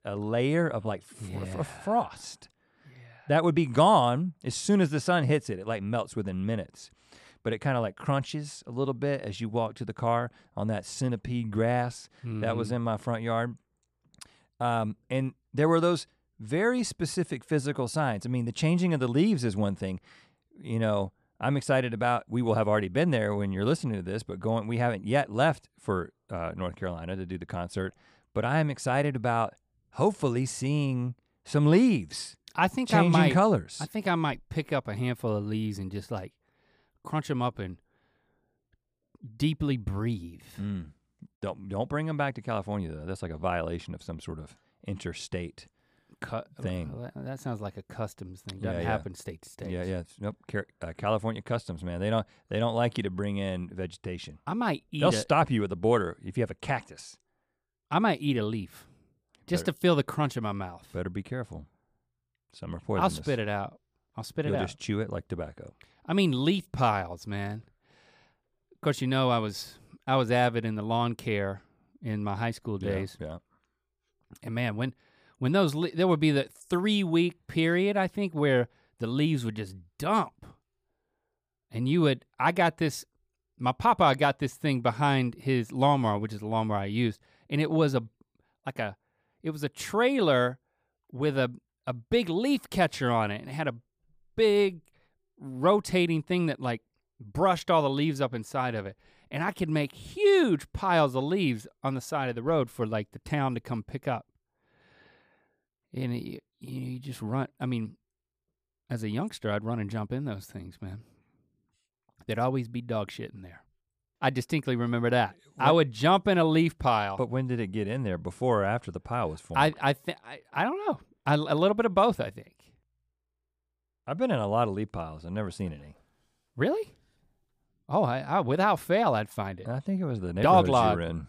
a layer of like f- yeah. f- frost. Yeah. That would be gone as soon as the sun hits it. It like melts within minutes, but it kind of like crunches a little bit as you walk to the car on that centipede grass mm-hmm. that was in my front yard. Um, and there were those very specific physical signs. I mean, the changing of the leaves is one thing. You know, I'm excited about. We will have already been there when you're listening to this, but going, we haven't yet left for uh, North Carolina to do the concert. But I am excited about hopefully seeing some leaves. I think changing I might, colors. I think I might pick up a handful of leaves and just like crunch them up and deeply breathe. Mm. Don't don't bring them back to California though. That's like a violation of some sort of interstate. Cu- thing that sounds like a customs thing. that yeah, yeah. happens state to state. Yeah, yeah. No, nope. California customs. Man, they don't. They don't like you to bring in vegetation. I might. eat They'll a- stop you at the border if you have a cactus. I might eat a leaf, better, just to feel the crunch in my mouth. Better be careful. Summer for I'll spit it out. I'll spit it You'll out. Just chew it like tobacco. I mean, leaf piles, man. Of course, you know I was I was avid in the lawn care in my high school days. Yeah. yeah. And man, when when those, there would be the three week period, I think, where the leaves would just dump. And you would, I got this, my papa got this thing behind his lawnmower, which is the lawnmower I used, and it was a, like a, it was a trailer with a, a big leaf catcher on it and it had a big rotating thing that like brushed all the leaves up inside of it. And I could make huge piles of leaves on the side of the road for like the town to come pick up. And it, you, you just run. I mean, as a youngster, I'd run and jump in those things, man. There'd always be dog shit in there. I distinctly remember that. When, I would jump in a leaf pile. But when did it get in there? Before or after the pile was formed? I I th- I, I don't know. I, a little bit of both, I think. I've been in a lot of leaf piles. I've never seen any. Really? Oh, I, I, without fail, I'd find it. I think it was the neighbors you were in.